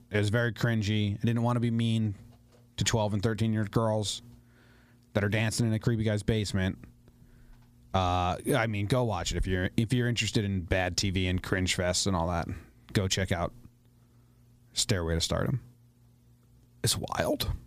was very cringy. I didn't want to be mean to twelve and thirteen year old girls that are dancing in a creepy guy's basement. Uh, I mean, go watch it if you're if you're interested in bad TV and cringe fest and all that. Go check out Stairway to Stardom. It's wild.